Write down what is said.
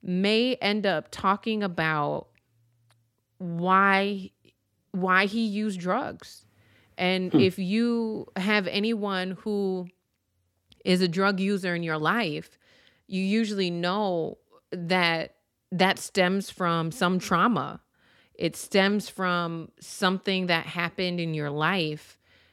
may end up talking about why why he used drugs. And hmm. if you have anyone who is a drug user in your life, you usually know that that stems from some trauma. It stems from something that happened in your life